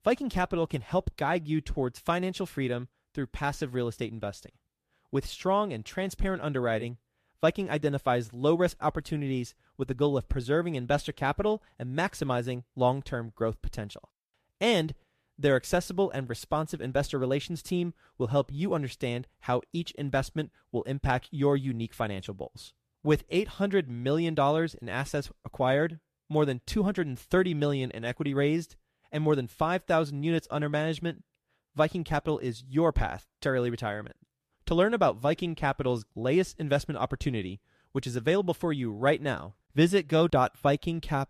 Viking Capital can help guide you towards financial freedom through passive real estate investing. With strong and transparent underwriting, Viking identifies low-risk opportunities with the goal of preserving investor capital and maximizing long-term growth potential. And their accessible and responsive investor relations team will help you understand how each investment will impact your unique financial goals. With $800 million in assets acquired, more than $230 million in equity raised, and more than 5,000 units under management, Viking Capital is your path to early retirement. To learn about Viking Capital's latest investment opportunity, which is available for you right now, visit